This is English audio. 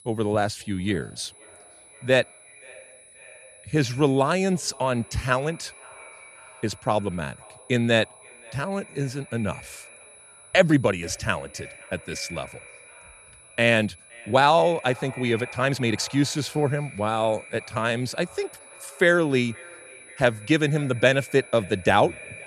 over the last few years, that his reliance on talent is problematic in that talent isn't enough everybody is talented at this level and while i think we have at times made excuses for him while at times i think fairly have given him the benefit of the doubt